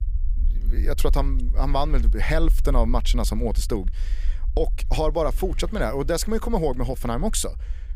Jag tror att han, han vann med hälften av matcherna som återstod och har bara fortsatt med det här. Och det ska man ju komma ihåg med Hoffenheim också.